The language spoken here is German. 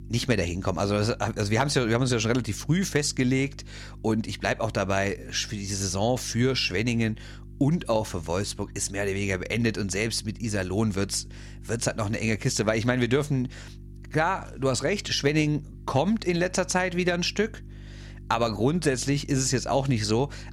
nicht mehr dahin kommen. Also, also wir haben es ja, wir haben ja schon relativ früh festgelegt und ich bleibe auch dabei, für die Saison für Schwenningen und auch für Wolfsburg ist mehr oder weniger beendet und selbst mit Iserlohn wird's, wird's halt noch eine enge Kiste, weil ich meine, wir dürfen, klar, du hast recht, Schwenningen kommt in letzter Zeit wieder ein Stück aber grundsätzlich ist es jetzt auch nicht so